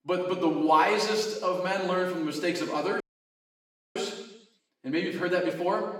but, but the wisest of men learn from the mistakes of others and maybe you've heard that before